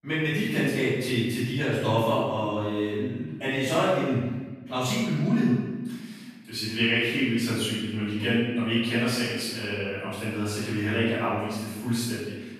med, med dit kendskab til, til de her stoffer, og øh, er det så en plausibel mulighed, jeg sige, det virker ikke helt vildt sandsynligt, men vi igen, når vi ikke kender sagens øh, omstændigheder, så kan vi heller ikke afvise det fuldstændigt.